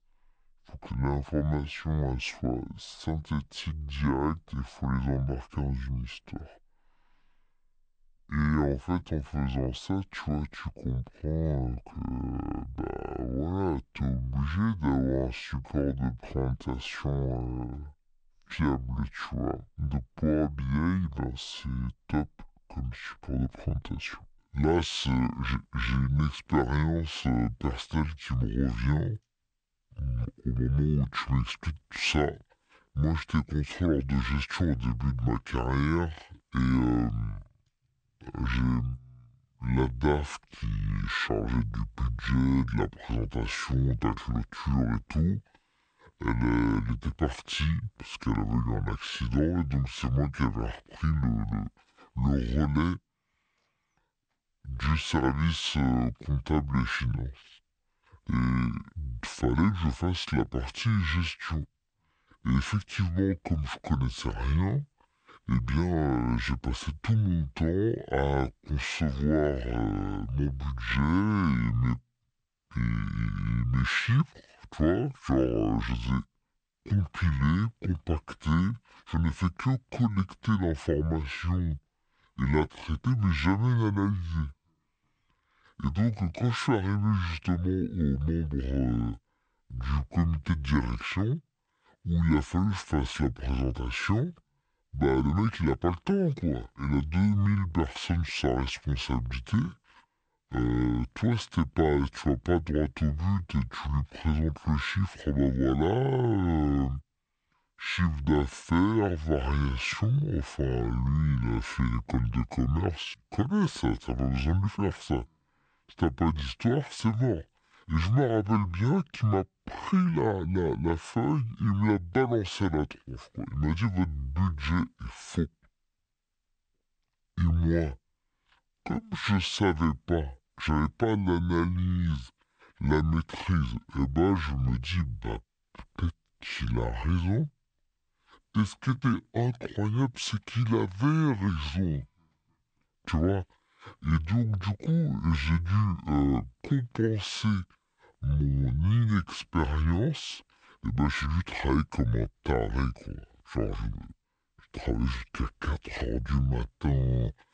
Il faut que l'information, elle soit synthétique, directe, et il faut les embarquer dans une histoire. Et en fait, en faisant ça, tu vois, tu comprends que, bah voilà, tu es obligé d'avoir un support de présentation. Euh, Piable, tu vois. De Power BI, ben c'est top comme support de présentation. Là, j'ai une expérience personnelle qui me revient au moment où tu m'expliques tout ça. Moi, j'étais contrôleur de gestion au début de ma carrière et euh, j'ai la DAF qui chargeait du budget, de la présentation, de la clôture et tout. Elle, elle était partie parce qu'elle avait eu un accident et donc c'est moi qui avais repris le, le, le relais du service comptable et finances. Et il fallait que je fasse la partie gestion. Et effectivement, comme je ne connaissais rien, eh bien, j'ai passé tout mon temps à concevoir euh, mon budget et mes, et, et mes chiffres, tu vois. Genre, je les ai compilés, compactés. Je n'ai fait que collecter l'information et la traiter, mais jamais l'analyser. Et donc, quand je suis arrivé justement aux membres euh, du comité de direction, où il a fallu que je fasse la présentation, bah, le mec, il n'a pas le temps, quoi. Il a 2000 personnes sous sa responsabilité. Euh, toi, c'était pas, tu n'es pas droit au but et tu lui présentes le chiffre, Bah voilà, euh, chiffre d'affaires, variation. Enfin, lui, il a fait l'école de commerce. Il connaît ça, tu n'as pas besoin de lui faire ça. Si t'as pas d'histoire, c'est mort. Et je me rappelle bien qu'il m'a pris la, la, la feuille et il me l'a balancé à la tronche quoi. Il m'a dit votre budget est faux. Et moi, comme je savais pas, que j'avais pas l'analyse, la maîtrise, et eh ben, je me dis bah peut-être qu'il a raison. Et ce qui était incroyable, c'est qu'il avait raison. Tu vois. Et donc du coup, j'ai dû euh, compenser mon inexpérience, et eh ben, j'ai dû travailler comme un taré quoi. Genre je me... travaillais jusqu'à 4 heures du matin,